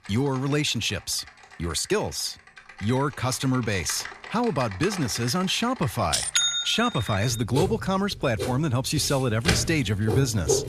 Your relationships, your skills, your customer base. How about businesses on Shopify? Shopify is the global commerce platform that helps you sell at every stage of your business,